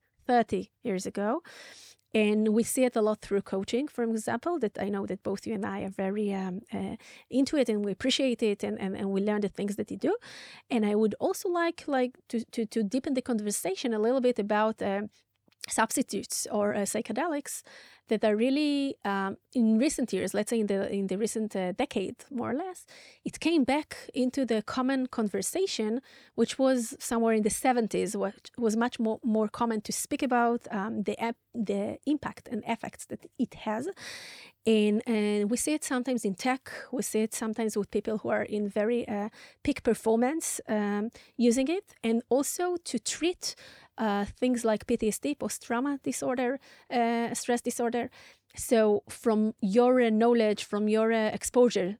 30 years ago. And we see it a lot through coaching, for example, that I know that both you and I are very um uh, into it and we appreciate it and, and and we learn the things that you do. And I would also like like to to to deepen the conversation a little bit about um. Uh, substitutes or uh, psychedelics. That are really um, in recent years, let's say in the in the recent uh, decade, more or less, it came back into the common conversation, which was somewhere in the 70s, which was much more, more common to speak about um, the, the impact and effects that it has. And, and we see it sometimes in tech, we see it sometimes with people who are in very uh, peak performance um, using it, and also to treat uh, things like PTSD, post trauma disorder, uh, stress disorder. So, from your uh, knowledge, from your uh, exposure